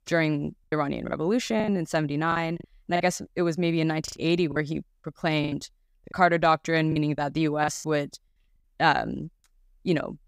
during the Iranian Revolution in 79, and I guess it was maybe in 1980 where he proclaimed. The Carter Doctrine, meaning that the US would, um, you know,